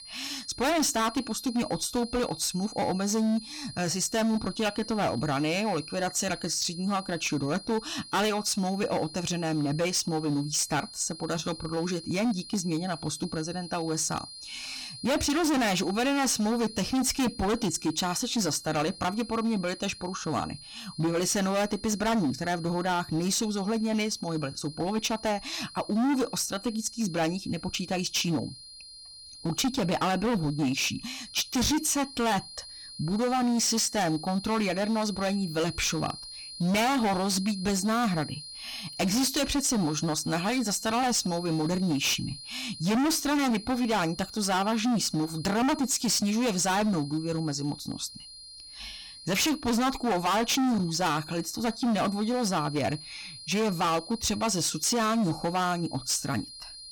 Spojené státy postupně odstoupily od smluv o omezení systému protiraketové obrany, o likvidaci raket středního a kratšího doletu, ale i od smlouvy o otevřeném nebi. Smlouvy Nový start se podařilo prodloužit jen díky změně na postu prezidenta USA. Je přirozené, že uvedené smlouvy technicky i politicky částečně zastaraly pravděpodobně byly tež porušovány. Objevily se nové typy zbraní, které v dohodách nejsou zohledněny, smlouvy jsou polovičaté a umluvy o strategických zbraních nepočítají s Čínou. Určitě by ale bylo vhodnější. 40 let budovaný systém kontroly jaderného zbrojení vylepšovat, ne ho rozbít bez náhrady. Existuje přece možnost nahradit zastaralé smlouvy modernějšími. Jednostrané vypovídání takto závažných smluv dramaticky snižuje vzájemnou důvěru mezi mocnostmi. Ze všech poznatků o válečných hrůzách lidstvo zatím neodvodilo závěr, že je válku třeba ze sociálního chování odstranit.